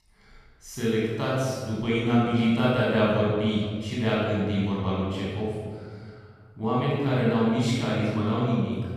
selectați după inabilitatea de a vorbi și de a gândi, vorba lui Cehov, oameni care n-au nici carismă, n-au nimic,